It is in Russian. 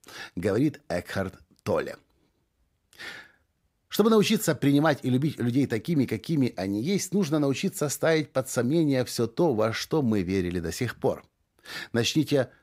говорит Экхарт Толе. Чтобы научиться принимать и любить людей такими, какими они есть, нужно научиться ставить под сомнение все то, во что мы верили до сих пор. Начните